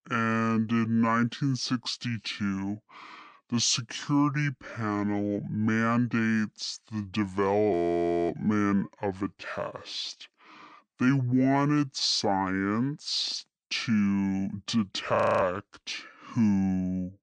the security panel mandates the development of a test. They wanted science to detect who.